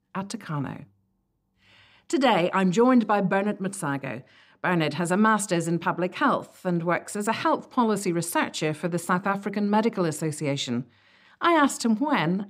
at Takano. Today, I'm joined by Bernard Mutsago. Bernard has a master's in public health and works as a health policy researcher for the South African Medical Association. I asked him when